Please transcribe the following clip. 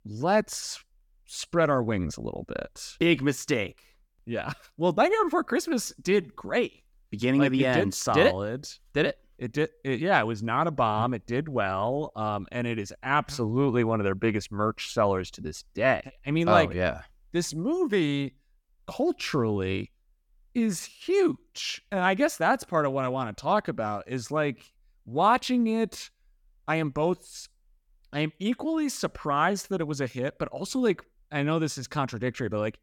let's spread our wings a little bit big mistake yeah well Nightmare before christmas did great beginning like, of the end did solid did it? did it it did it, yeah it was not a bomb it did well um, and it is absolutely one of their biggest merch sellers to this day i mean oh, like yeah this movie culturally is huge and i guess that's part of what i want to talk about is like watching it I am both I am equally surprised that it was a hit but also like I know this is contradictory but like